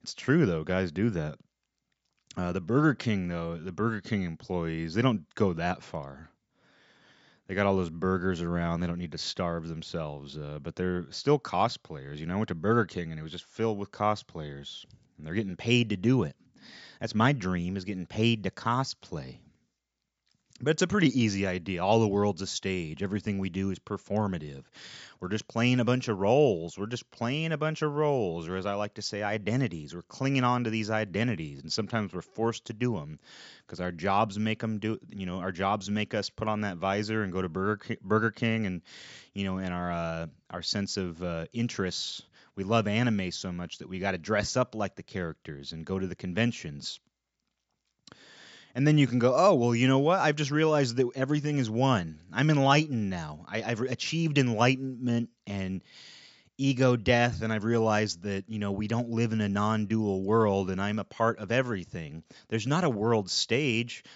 it's true though guys do that uh, the burger king though the burger king employees they don't go that far they got all those burgers around they don't need to starve themselves uh, but they're still cosplayers you know i went to burger king and it was just filled with cosplayers they're getting paid to do it that's my dream is getting paid to cosplay but it's a pretty easy idea all the world's a stage everything we do is performative. we're just playing a bunch of roles we're just playing a bunch of roles or as I like to say identities we're clinging on to these identities and sometimes we're forced to do them because our jobs make them do you know our jobs make us put on that visor and go to Burger King and you know and our uh, our sense of uh, interests we love anime so much that we got to dress up like the characters and go to the conventions and then you can go oh well you know what i've just realized that everything is one i'm enlightened now I- i've achieved enlightenment and ego death and i've realized that you know we don't live in a non-dual world and i'm a part of everything there's not a world stage